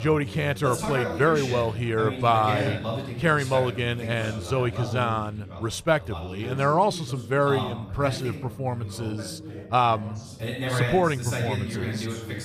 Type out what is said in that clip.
Jody Cantor are played very well here by Carrie Mulligan and Zoe Kazan, respectively. And there are also some very impressive performances, um, supporting performances.